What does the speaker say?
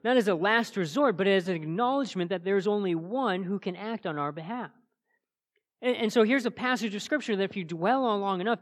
not as a last resort, but as an acknowledgement that there's only one who can act on our behalf. And, and so here's a passage of Scripture that if you dwell on long enough